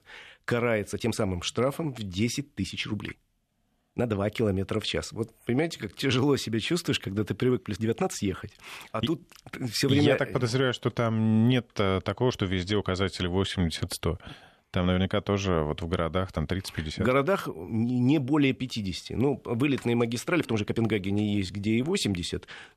карается тем самым штрафом в 10 тысяч рублей на 2 километра в час. Вот понимаете, как тяжело себя чувствуешь, когда ты привык плюс 19 ехать, а и, тут все время... И я так подозреваю, что там нет такого, что везде указатели 80-100. Там наверняка тоже вот в городах там 30-50. В городах не более 50. Ну, вылетные магистрали в том же Копенгагене есть, где и 80,